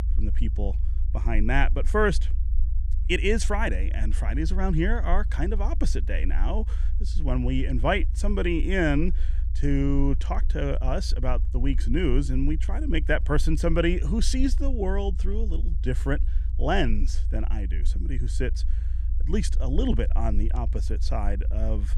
from the people behind that. But first. It is Friday, and Fridays around here are kind of opposite day now. This is when we invite somebody in to talk to us about the week's news, and we try to make that person somebody who sees the world through a little different lens than I do, somebody who sits at least a little bit on the opposite side of